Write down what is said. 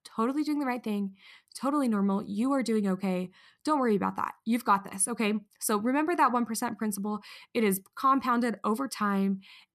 totally doing the right thing. Totally normal. You are doing okay. Don't worry about that. You've got this. Okay. So remember that 1% principle. It is compounded over time.